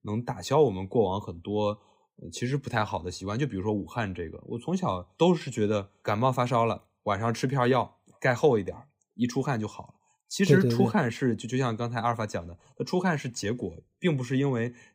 能打消我们过往很多、呃、其实不太好的习惯。就比如说武汉这个，我从小都是觉得感冒发烧了，晚上吃片药，盖厚一点，一出汗就好了。其实出汗是对对对就就像刚才阿尔法讲的，那出汗是结果，并不是因为